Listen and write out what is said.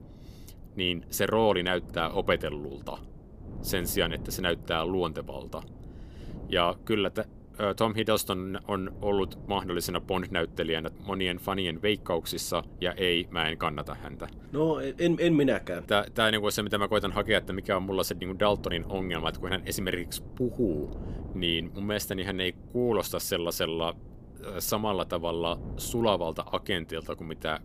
niin se rooli näyttää opetellulta sen sijaan, että se näyttää luontevalta. Ja kyllä t- Tom Hiddleston on ollut mahdollisena Bond-näyttelijänä monien fanien veikkauksissa ja ei, mä en kannata häntä. No, en, en minäkään. Tämä, tämä on se, mitä mä koitan hakea, että mikä on mulla se niin kuin Daltonin ongelma, että kun hän esimerkiksi puhuu, niin mun mielestäni hän ei kuulosta sellaisella samalla tavalla sulavalta agentilta kuin mitä